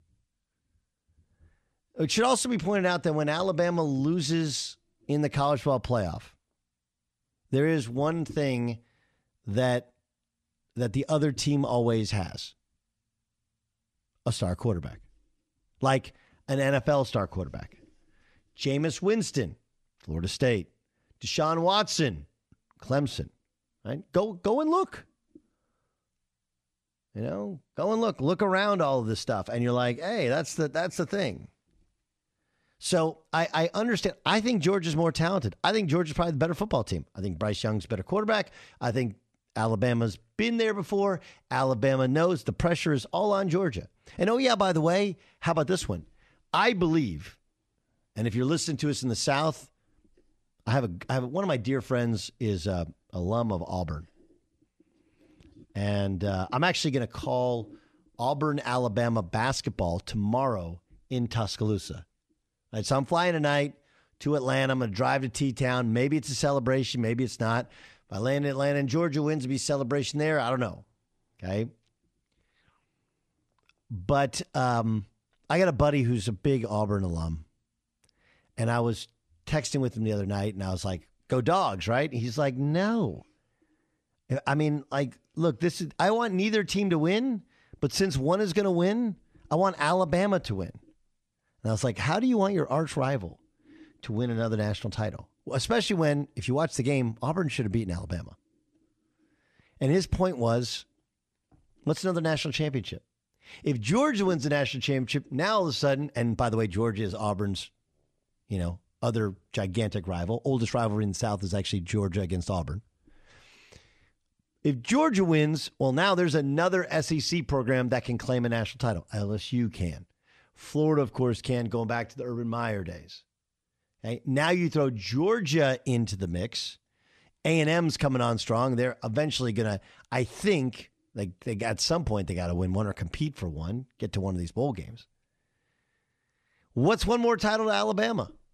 It should also be pointed out that when Alabama loses in the college football playoff, there is one thing that that the other team always has. A star quarterback. Like an NFL star quarterback. Jameis Winston, Florida State. Deshaun Watson, Clemson. Right? Go go and look. You know? Go and look. Look around all of this stuff. And you're like, hey, that's the that's the thing. So I, I understand I think George is more talented. I think George is probably the better football team. I think Bryce Young's better quarterback. I think alabama's been there before alabama knows the pressure is all on georgia and oh yeah by the way how about this one i believe and if you're listening to us in the south i have a i have one of my dear friends is a uh, alum of auburn and uh, i'm actually going to call auburn alabama basketball tomorrow in tuscaloosa right, so i'm flying tonight to Atlanta, I'm gonna drive to T town. Maybe it's a celebration, maybe it's not. If I land in Atlanta and Georgia wins, it be a celebration there. I don't know. Okay, but um I got a buddy who's a big Auburn alum, and I was texting with him the other night, and I was like, "Go dogs!" Right? And he's like, "No." And I mean, like, look, this is. I want neither team to win, but since one is gonna win, I want Alabama to win. And I was like, "How do you want your arch rival?" to win another national title. Especially when, if you watch the game, Auburn should have beaten Alabama. And his point was, what's another national championship? If Georgia wins the national championship, now all of a sudden, and by the way, Georgia is Auburn's, you know, other gigantic rival. Oldest rivalry in the South is actually Georgia against Auburn. If Georgia wins, well, now there's another SEC program that can claim a national title. LSU can. Florida, of course, can, going back to the Urban Meyer days now you throw georgia into the mix a&m's coming on strong they're eventually going to i think like they, at some point they got to win one or compete for one get to one of these bowl games what's one more title to alabama